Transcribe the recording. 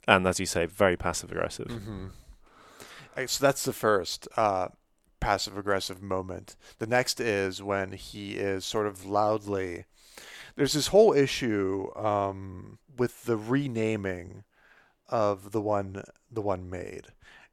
and as you say, very passive aggressive. Mm-hmm. Okay, so that's the first uh, passive aggressive moment. The next is when he is sort of loudly. There's this whole issue um, with the renaming of the one the one made,